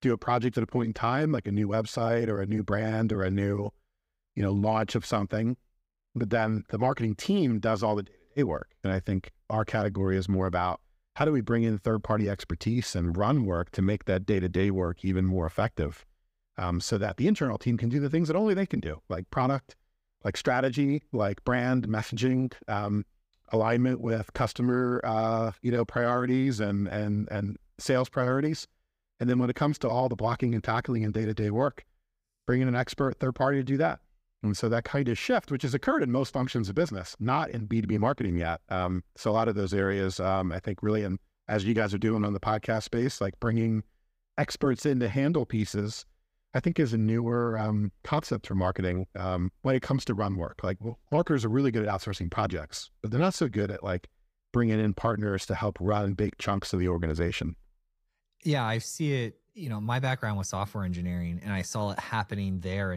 do a project at a point in time like a new website or a new brand or a new you know launch of something but then the marketing team does all the day-to-day work and i think our category is more about how do we bring in third-party expertise and run work to make that day-to-day work even more effective, um, so that the internal team can do the things that only they can do, like product, like strategy, like brand messaging, um, alignment with customer, uh, you know, priorities and and and sales priorities, and then when it comes to all the blocking and tackling and day-to-day work, bring in an expert third party to do that. And so that kind of shift, which has occurred in most functions of business, not in B two B marketing yet. Um, so a lot of those areas, um, I think, really and as you guys are doing on the podcast space, like bringing experts in to handle pieces, I think is a newer um, concept for marketing um, when it comes to run work. Like workers well, are really good at outsourcing projects, but they're not so good at like bringing in partners to help run big chunks of the organization. Yeah, I see it you know my background was software engineering and i saw it happening there